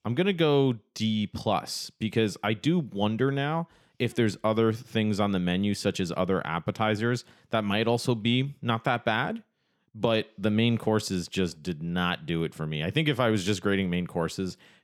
I'm gonna go D plus because I do wonder now if there's other things on the menu such as other appetizers that might also be not that bad. But the main courses just did not do it for me. I think if I was just grading main courses,